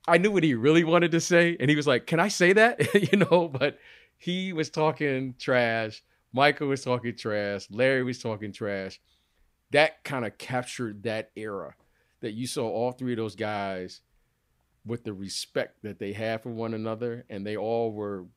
I knew what he really wanted to say, and he was like, Can I say that? you know, but he was talking trash. Michael was talking trash. Larry was talking trash that kind of captured that era that you saw all three of those guys with the respect that they had for one another and they all were